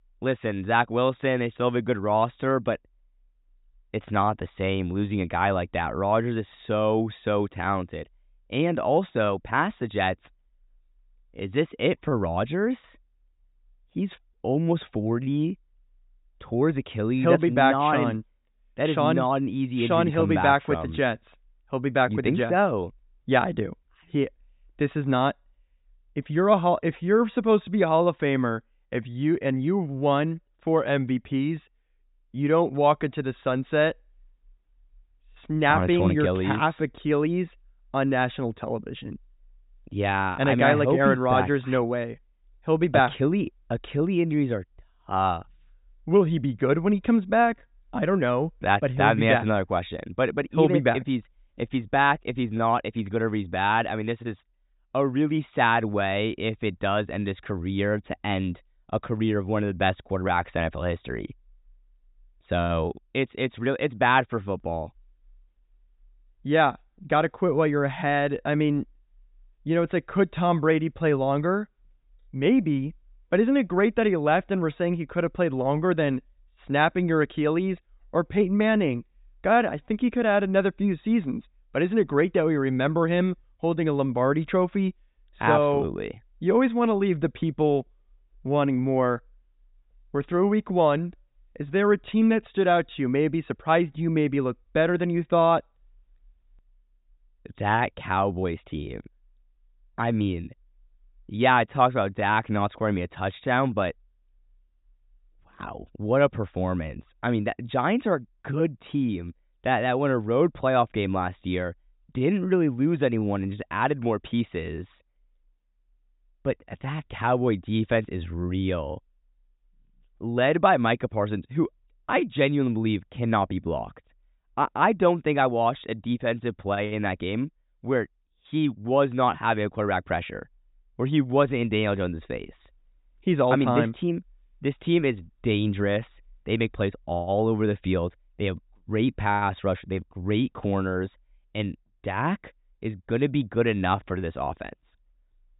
listen, Zach Wilson, they still have a good roster, but it's not the same losing a guy like that. Rogers is so, so talented. And also, past the Jets, is this it for Rogers? He's almost 40 Tours Achilles. He'll that's be back not Sean- in- that Sean, is not an easy. Sean, to he'll come be back, back with the Jets. He'll be back you with the Jets. You think so? Yeah, I do. He this is not. If you're a hall, if you're supposed to be a hall of famer, if you and you've won four MVPs, you don't walk into the sunset snapping your Achilles. calf Achilles on national television. Yeah, and I a guy mean, I like Aaron Rodgers, no way, he'll be back. Achilles Achilles injuries are tough. Will he be good when he comes back? I don't know. That's, that that another question. But but even back. if he's if he's back, if he's not, if he's good or if he's bad. I mean, this is a really sad way if it does end his career to end a career of one of the best quarterbacks in NFL history. So, it's it's real it's bad for football. Yeah, got to quit while you're ahead. I mean, you know, it's like could Tom Brady play longer? Maybe, but isn't it great that he left and we're saying he could have played longer than Snapping your Achilles or Peyton Manning. God, I think he could add another few seasons, but isn't it great that we remember him holding a Lombardi trophy? So, Absolutely. You always want to leave the people wanting more. We're through week one. Is there a team that stood out to you, maybe surprised you, maybe looked better than you thought? That Cowboys team. I mean, yeah, I talked about Dak not scoring me a touchdown, but. Wow, what a performance! I mean, the Giants are a good team that that won a road playoff game last year. Didn't really lose anyone and just added more pieces. But that Cowboy defense is real, led by Micah Parsons, who I genuinely believe cannot be blocked. I, I don't think I watched a defensive play in that game where he was not having a quarterback pressure, where he wasn't in Daniel Jones' face. He's all. I mean, this team. This team is dangerous. They make plays all over the field. They have great pass rush. They have great corners, and Dak is gonna be good enough for this offense.